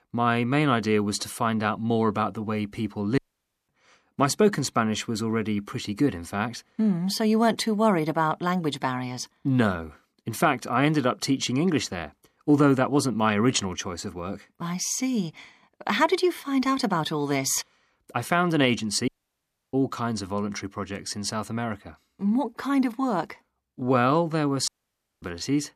my main idea was to find out more about the way people lived My spoken Spanish was already pretty good, in fact. Mm, so you weren't too worried about language barriers? No. In fact, I ended up teaching English there, although that wasn't my original choice of work. I see. How did you find out about all this? I found an agency all kinds of voluntary projects in South America. What kind of work? Well, there were possibilities.